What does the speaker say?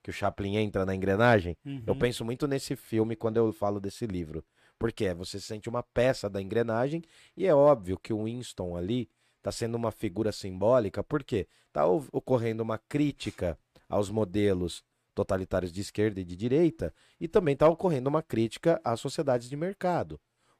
que o Chaplin entra na engrenagem? Uhum. Eu penso muito nesse filme quando eu falo desse livro, porque você sente uma peça da engrenagem e é óbvio que o Winston ali está sendo uma figura simbólica, porque está ocorrendo uma crítica aos modelos totalitários de esquerda e de direita e também está ocorrendo uma crítica às sociedades de mercado.